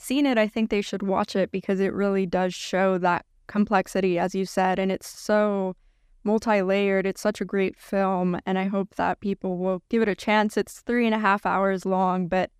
seen it, I think they should watch it because it really does show that complexity, as you said, and it's so multi-layered. It's such a great film and I hope that people will give it a chance. It's three and a half hours long, but